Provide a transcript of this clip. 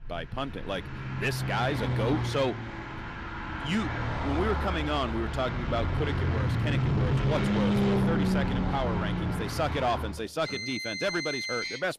by punting. Like this guy's a goat. So you, when we were coming on, we were talking about could it get worse? Can it get worse? What's worse? They're thirty second in power rankings. They suck at offense. They suck mm-hmm. at defense. Everybody's hurt. Their best